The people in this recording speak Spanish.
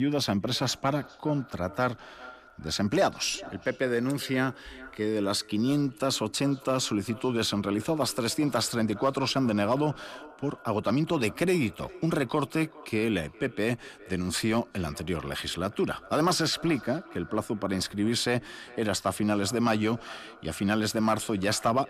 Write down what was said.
a empresas para contratar desempleados. El PP denuncia que de las 580 solicitudes en realizadas 334 se han denegado por agotamiento de crédito un recorte que el PP denunció en la anterior legislatura además explica que el plazo para inscribirse era hasta finales de mayo y a finales de marzo ya estaba